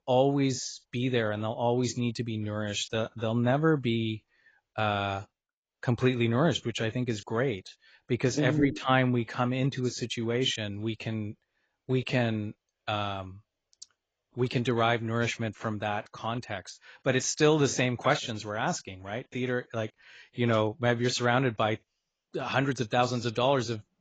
always be there and they'll always need to be nourished. The, they'll never be uh, completely nourished, which I think is great because mm. every time we come into a situation, we can, we can um, we can derive nourishment from that context, but it's still the same questions we're asking, right? Theater, like, you know, maybe you're surrounded by hundreds of thousands of dollars of,